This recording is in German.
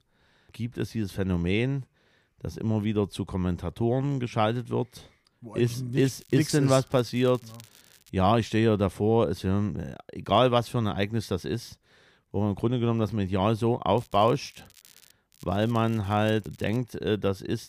gibt es dieses Phänomen, dass immer wieder zu Kommentatoren geschaltet wird. Ist, Nicht, ist, ist denn ist. was passiert? Ja, ja ich stehe ja davor, es, egal was für ein Ereignis das ist, wo man im Grunde genommen das Medial ja so aufbauscht, weil man halt denkt, das